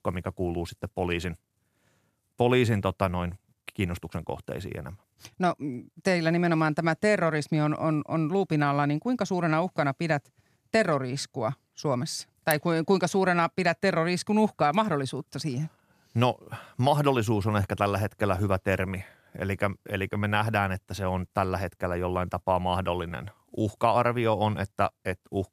mikä kuuluu sitten poliisin, poliisin tota noin kiinnostuksen kohteisiin enemmän. No, teillä nimenomaan tämä terrorismi on, on, on luupin alla, niin kuinka suurena uhkana pidät? terroriskua Suomessa? Tai kuinka suurena pidät terroriskun uhkaa, mahdollisuutta siihen? No mahdollisuus on ehkä tällä hetkellä hyvä termi. Eli me nähdään, että se on tällä hetkellä jollain tapaa mahdollinen. Uhka-arvio on, että, että